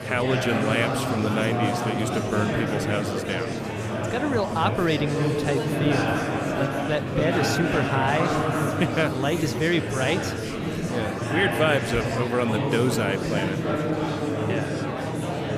halogen lamps from the 90s that used to burn people's houses down. It's got a real operating room type feel. Like that bed is super high. Yeah. The light is very bright. Yeah. Weird vibes over on the Dozai planet. Yeah.